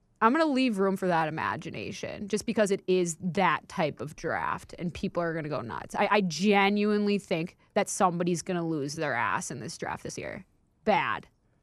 I'm going to leave room for that imagination just because it is that type of draft and people are going to go nuts. I, I genuinely think that somebody's going to lose their ass in this draft this year. Bad.